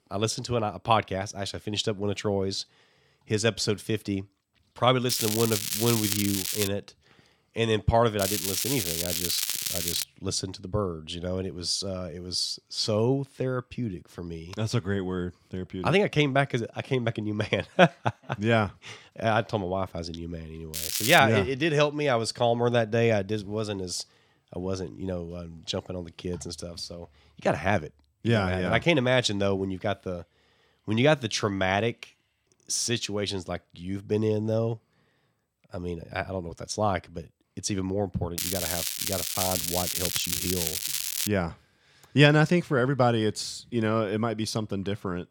I listened to an, a podcast. Actually, I finished up one of Troy's his episode fifty. Probably listened to one of one with you in it. And then part of it, I didn't listen to anything. I just, I just listened to the birds, you know. And it was, uh, it was so therapeutic for me. That's a great word, therapeutic. I think I came back because I came back a new man. yeah, I told my wife I was a new man anyway. So yeah, yeah. It, it did help me. I was calmer that day. I just wasn't as, I wasn't you know uh, jumping on the kids and stuff. So you gotta have it. Yeah, yeah. I can't imagine though when you've got the, when you got the traumatic situations like you've been in though. I mean, I, I don't know what that's like, but it's even more important you got to have you got to find what helps you heal. Yeah. Yeah, and I think for everybody it's, you know, it might be something different,